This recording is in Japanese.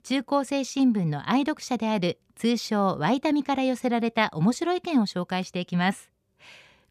中高生新聞の愛読者である通称 y t a m から寄せられた面白い意見を紹介していきます